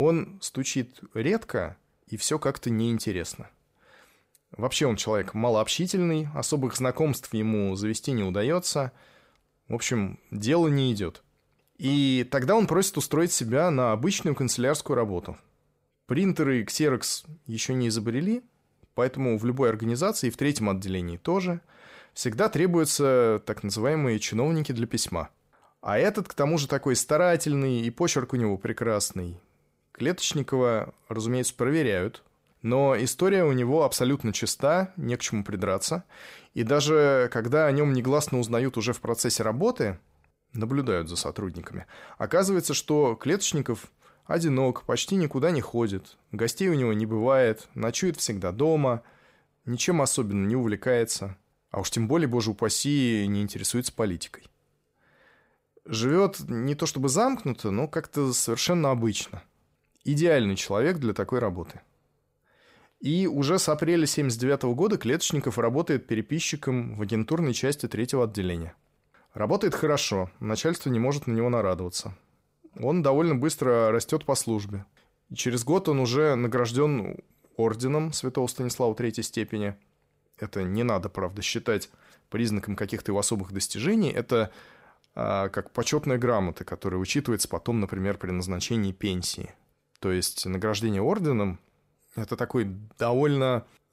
Он стучит редко и все как-то неинтересно. Вообще он человек малообщительный, особых знакомств ему завести не удается. В общем, дело не идет. И тогда он просит устроить себя на обычную канцелярскую работу. Принтеры Ксерокс еще не изобрели, поэтому в любой организации и в третьем отделении тоже всегда требуются так называемые чиновники для письма. А этот, к тому же, такой старательный, и почерк у него прекрасный. Клеточникова, разумеется, проверяют. Но история у него абсолютно чиста, не к чему придраться. И даже когда о нем негласно узнают уже в процессе работы, наблюдают за сотрудниками, оказывается, что Клеточников одинок, почти никуда не ходит, гостей у него не бывает, ночует всегда дома, ничем особенно не увлекается. А уж тем более, боже упаси, не интересуется политикой. Живет не то чтобы замкнуто, но как-то совершенно обычно. Идеальный человек для такой работы. И уже с апреля 1979 года Клеточников работает переписчиком в агентурной части третьего отделения. Работает хорошо, начальство не может на него нарадоваться. Он довольно быстро растет по службе. И через год он уже награжден орденом святого Станислава Третьей степени. Это не надо, правда, считать признаком каких-то его особых достижений. Это э, как почетная грамота, которая учитывается потом, например, при назначении пенсии. То есть награждение орденом это такой довольно